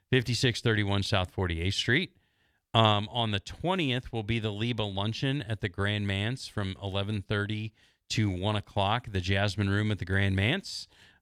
six thirty one South Forty Eighth Street. Um, on the twentieth, will be the LIBA luncheon at the Grand Manse from eleven thirty to one o'clock, the Jasmine Room at the Grand Mance. Uh